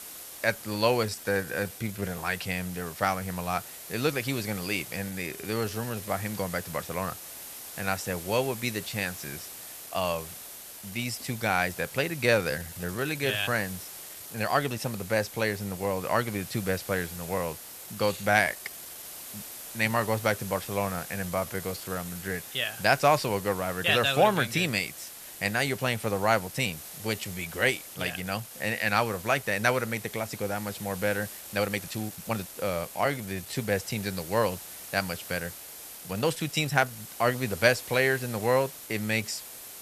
at the lowest that, that people didn't like him, they were fouling him a lot. It looked like he was gonna leave, and the, there was rumors about him going back to Barcelona. And I said, what would be the chances of these two guys that play together? They're really good yeah. friends. And they're arguably some of the best players in the world. Arguably, the two best players in the world goes back. Neymar goes back to Barcelona, and Mbappe goes to Real Madrid. Yeah, that's also a good rivalry because yeah, they're former teammates, and now you're playing for the rival team, which would be great. Like yeah. you know, and and I would have liked that, and that would have made the Clásico that much more better. And that would have made the two, one of the uh, arguably the two best teams in the world that much better. When those two teams have arguably the best players in the world, it makes